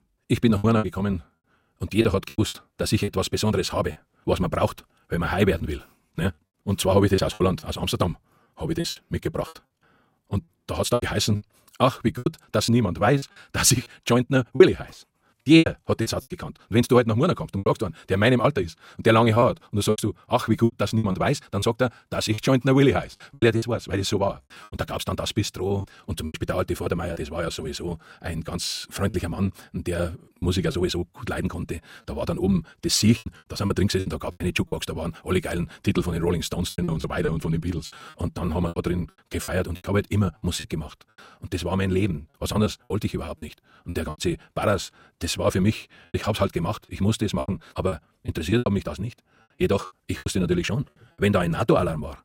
Ich bin nach Murnau gekommen, und jeder hat gewusst, dass ich etwas Besonderes habe, was man braucht, wenn man hei werden will. Ne? und zwar habe ich das aus Holland aus Amsterdam habe ich das mitgebracht und da hat's dann geheißen ach wie gut dass niemand weiß dass ich Jointner Willy heiß jeder hat den Satz gekannt und wenn du heute halt nach Murna kommst und fragst du einen der in meinem Alter ist und der lange hat und du sagst du ach wie gut dass niemand weiß dann sagt er dass ich Jointner Willy heiß weil er das war weil es so war und da gab es dann das Bistro und zum Beispiel der alte Vordermeier, das war ja sowieso ein ganz freundlicher Mann, der Musiker ja sowieso gut leiden konnte. Da war dann oben das Siechen, da sind wir drin gesessen, da gab es eine Jukebox, da waren alle geilen Titel von den Rolling Stones drinnen und so weiter und von den Beatles. Und dann haben wir da drin gefeiert und ich habe halt immer Musik gemacht. Und das war mein Leben. Was anders wollte ich überhaupt nicht. Und der ganze Paras, das war für mich, ich habe es halt gemacht, ich musste es machen, aber interessiert haben mich das nicht. Jedoch, ich wusste natürlich schon, wenn da ein NATO-Alarm war,